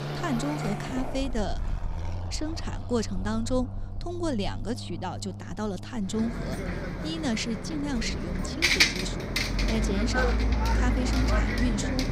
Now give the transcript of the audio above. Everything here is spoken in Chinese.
碳中和咖啡的。生产过程当中，通过两个渠道就达到了碳中和。一呢是尽量使用清洁技术，来减少咖啡生产运输